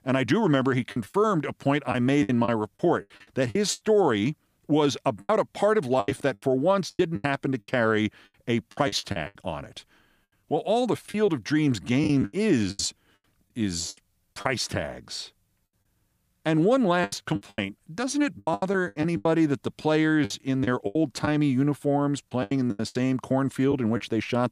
And I do remember he confirmed a point I made in my report that his story was about a part of life that for once didn't happen to carry a price tag on it. Well, all the Field of Dreams game is, is price tags. And one last complaint. Doesn't it bother anybody that the players in their old-timey uniforms playing in the same cornfield in which they shot